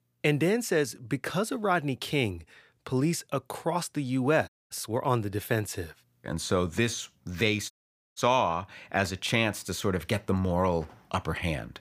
And Dan says because of Rodney King, police across the U.S. were on the defensive. And so this they saw as a chance to sort of get the moral upper hand.